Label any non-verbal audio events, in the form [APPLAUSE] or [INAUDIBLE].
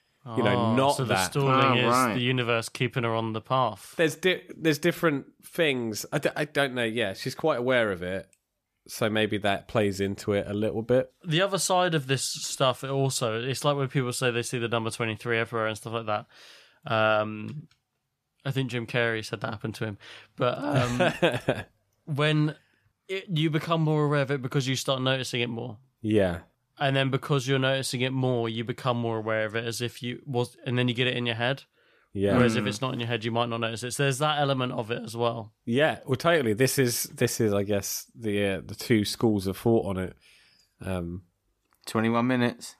You know, oh, not that. So the stalling oh, is right. the universe keeping her on the path. There's di- there's different things. I, d- I don't know. Yeah, she's quite aware of it, so maybe that plays into it a little bit. The other side of this stuff, it also, it's like when people say they see the number twenty three everywhere and stuff like that. Um, I think Jim Carrey said that happened to him. But um, [LAUGHS] when it, you become more aware of it, because you start noticing it more, yeah. And then because you're noticing it more, you become more aware of it as if you was, and then you get it in your head. Yeah. Whereas mm. if it's not in your head, you might not notice it. So there's that element of it as well. Yeah. Well, totally. This is, this is, I guess the, uh, the two schools of thought on it. Um, 21 minutes.